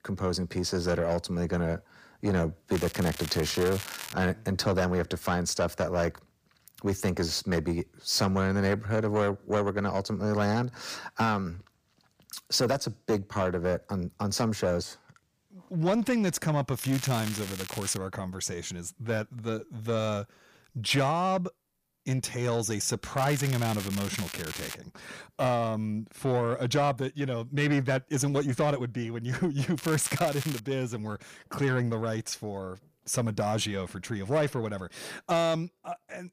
composing pieces that are ultimately gonna, you know, be the connective tissue. And until then, we have to find stuff that like we think is maybe somewhere in the neighborhood of where where we're gonna ultimately land. Um, so that's a big part of it on on some shows. One thing that's come up a few times over the course of our conversation is that the the job entails a surprising amount of emotional caretaking um, for a job that you know maybe that isn't what you thought it would be when you you first got in the biz and were clearing the rights for some adagio for tree of life or whatever um, and,